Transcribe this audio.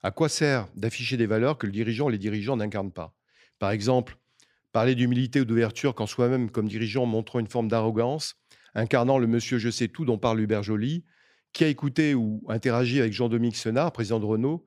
à quoi sert d'afficher des valeurs que le dirigeant ou les dirigeants n'incarnent pas Par exemple, parler d'humilité ou d'ouverture quand soi-même, comme dirigeant, montrant une forme d'arrogance, incarnant le monsieur je-sais-tout dont parle Hubert Joly, qui a écouté ou interagi avec Jean-Dominique Senard, président de Renault,